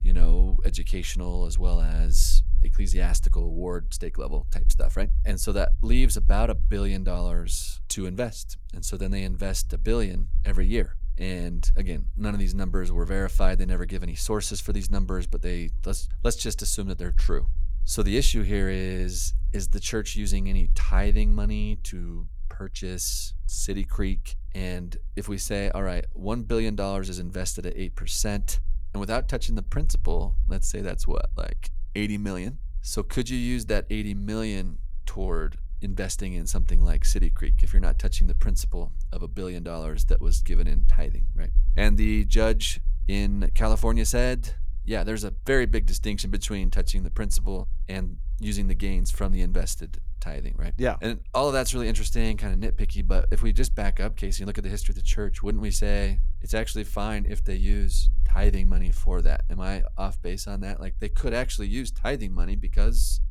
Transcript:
you know educational as well as ecclesiastical ward stake level type stuff right and so that leaves about a billion dollars to invest and so then they invest a billion every year and again none of these numbers were verified they never give any sources for these numbers but they let's, let's just assume that they're true so the issue here is is the church using any tithing money to purchase city creek and if we say all right 1 billion dollars is invested at 8% and without touching the principal let's say that's what like 80 million so could you use that 80 million toward Investing in something like City Creek, if you're not touching the principal of a billion dollars that was given in tithing, right? And the judge in California said, Yeah, there's a very big distinction between touching the principal and using the gains from the invested tithing, right? Yeah. And all of that's really interesting, kind of nitpicky. But if we just back up, Casey, and look at the history of the church, wouldn't we say, it's actually fine if they use tithing money for that. Am I off base on that? Like they could actually use tithing money because